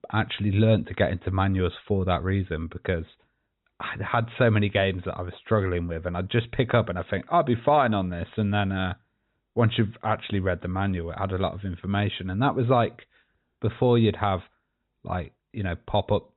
actually learned to get into manuals for that reason because I had so many games that I was struggling with, and I'd just pick up and i think, I'll be fine on this. And then uh, once you've actually read the manual, it had a lot of information. And that was like before you'd have like, you know pop-up